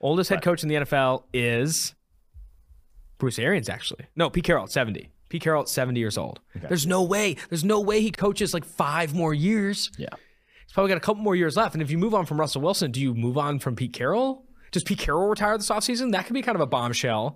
Oldest but. head coach in the NFL is Bruce Arians actually. No, Pete Carroll, seventy. Pete Carroll at 70 years old. Okay. There's no way. There's no way he coaches like five more years. Yeah. He's probably got a couple more years left. And if you move on from Russell Wilson, do you move on from Pete Carroll? Does Pete Carroll retire this offseason? That could be kind of a bombshell.